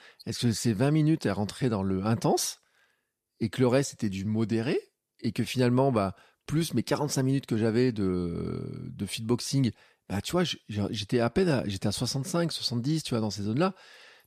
est-ce que ces 20 minutes, elles rentraient dans le intense, et que le reste, était du modéré, et que finalement... bah plus mes 45 minutes que j'avais de, de feedboxing, bah, tu vois, j'étais à peine à, j'étais à 65, 70, tu vois, dans ces zones-là.